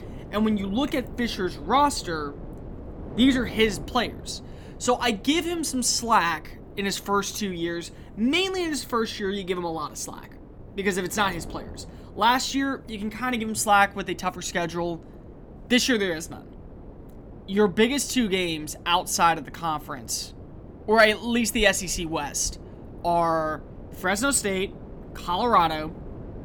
And when you look at Fisher's roster, these are his players. So I give him some slack in his first two years. Mainly in his first year, you give him a lot of slack because if it's not his players, last year, you can kind of give him slack with a tougher schedule this year there is none your biggest two games outside of the conference or at least the sec west are fresno state colorado